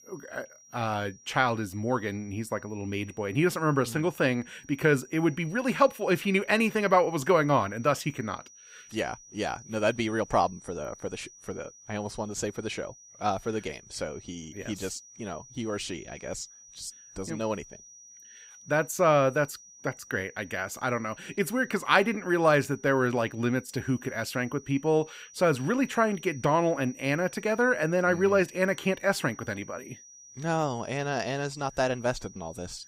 uh, uh, child is morgan and he's like a little mage boy and he doesn't remember a mm-hmm. single thing because it would be really helpful if he knew anything about what was going on and thus he cannot yeah yeah no that'd be a real problem for the for the sh- for the i almost wanted to say for the show uh, for the game so he yes. he just you know he or she i guess just doesn't you know, know anything that's uh that's that's great i guess i don't know it's weird because i didn't realize that there were like limits to who could s-rank with people so i was really trying to get donald and anna together and then i mm. realized anna can't s-rank with anybody no anna anna's not that invested in all this